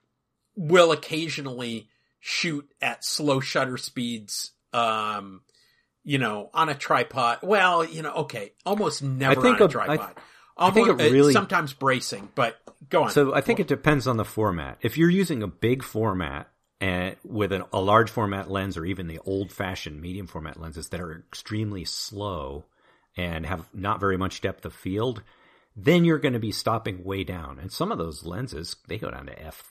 will occasionally shoot at slow shutter speeds um you know on a tripod well you know okay almost never I think on a tripod of, I'm I think more, it really sometimes bracing, but go on. So I think it depends on the format. If you're using a big format and with an, a large format lens, or even the old-fashioned medium format lenses that are extremely slow and have not very much depth of field, then you're going to be stopping way down. And some of those lenses they go down to f